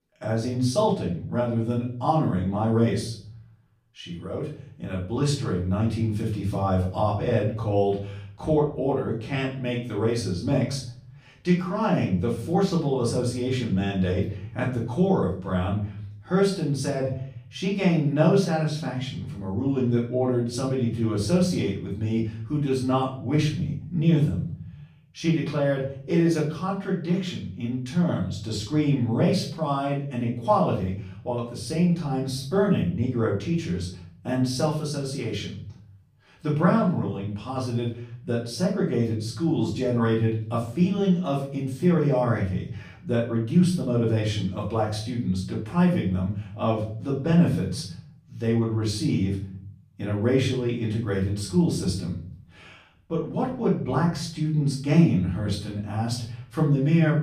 As insulting rather than honoring my race. She wrote in a blistering 1955 op ed called Court Order Can't Make the Races Mix. Decrying the forcible association mandate at the core of Brown, Hurston said, She gained no satisfaction from a ruling that ordered somebody to associate with me who does not wish me near them. She declared, it is a contradiction in terms to scream race pride and equality while at the same time spurning Negro teachers and self association. The Brown ruling posited that segregated schools generated a feeling of inferiority that reduced the motivation of black students, depriving them of the benefits they would receive in a racially integrated school system. But what would black students gain, Hurston asked, from the mere